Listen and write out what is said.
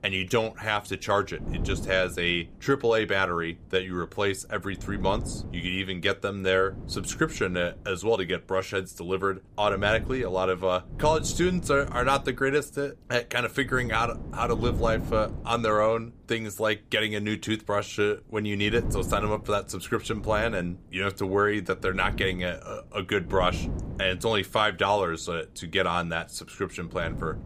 and you don't have to change Charge it. It just has a AAA battery that you replace every three months. You can even get them their subscription uh, as well to get brush heads delivered automatically. A lot of uh, college students are, are not the greatest at, at kind of figuring out how to live life uh, on their own. Things like getting a new toothbrush uh, when you need it. So sign them up for that subscription plan, and you don't have to worry that they're not getting a, a good brush. And it's only five dollars uh, to get on that subscription plan for